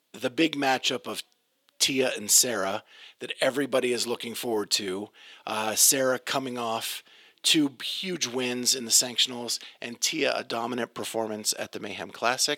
the big matchup of Tia and Sarah that everybody is looking forward to. Uh, Sarah coming off two huge wins in the Sanctionals, and Tia a dominant performance at the Mayhem